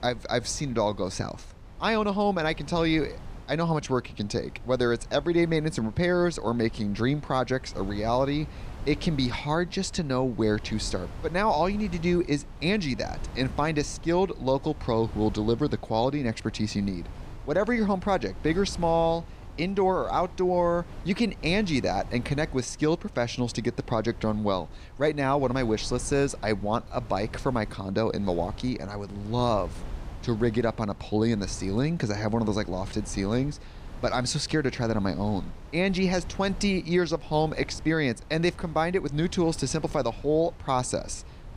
i've, I've seen it all go south i own a home and i can tell you I know how much work it can take. Whether it's everyday maintenance and repairs or making dream projects a reality, it can be hard just to know where to start. But now all you need to do is Angie that and find a skilled local pro who will deliver the quality and expertise you need. Whatever your home project, big or small, indoor or outdoor, you can Angie that and connect with skilled professionals to get the project done well. Right now, one of my wish lists is I want a bike for my condo in Milwaukee and I would love to rig it up on a pulley in the ceiling because I have one of those like lofted ceilings, but I'm so scared to try that on my own. Angie has 20 years of home experience and they've combined it with new tools to simplify the whole process.